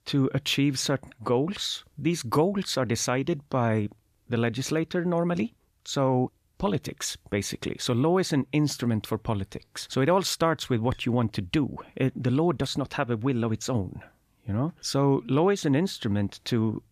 to achieve certain goals these goals are decided by the legislator normally so politics basically so law is an instrument for politics so it all starts with what you want to do it, the law does not have a will of its own you know so law is an instrument to